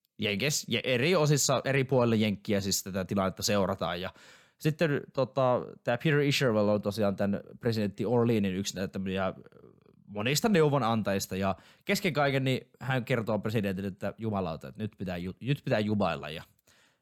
jenkes, eri osissa, eri puolilla jenkkiä siis tätä tilannetta seurataan ja sitten tota, tämä Peter Isherwell on tosiaan tämän presidentti Orleanin yksi näitä tämmöisiä monista neuvonantajista ja kesken kaiken niin hän kertoo presidentille, että jumalauta, että nyt pitää, nyt pitää